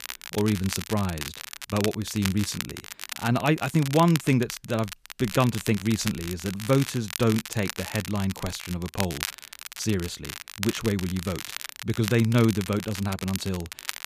or even surprised by what we've seen recently. And I I think one thing that's that I've begun to think recently is that voters don't take the headline question of a poll seriously. Which way will you vote? Because they know the vote doesn't happen until